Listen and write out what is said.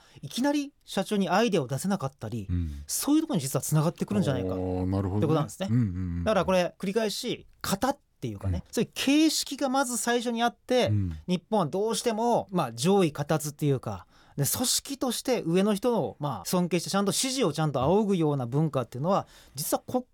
いきなり社長にアイディアを出せなかったり、うん、そういうところに実はつながってくるんじゃないかということなんですね,ね、うんうん、だからこれ繰り返し型っていうかね、うん、そういう形式がまず最初にあって、うん、日本はどうしてもまあ上位固つっていうかで組織として上の人をまあ尊敬してちゃんと支持をちゃんと仰ぐような文化っていうのは実はここ